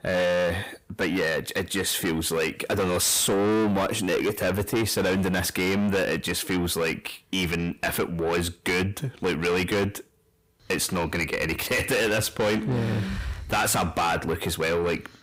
Uh, but yeah, it just feels like, I don't know, there's so much negativity surrounding this game that it just feels like even if it was good, like really good, it's not going to get any credit at this point. Yeah. That's a bad look as well. Like,